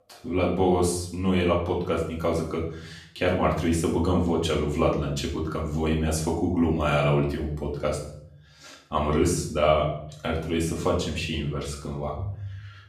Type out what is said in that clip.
Vlad Bogos nu e la podcast din cauză că chiar m-ar trebui să băgăm vocea lui Vlad la început. Când voi mi-ați făcut gluma aia la ultimul podcast, am râs, dar ar trebui să facem și invers cândva.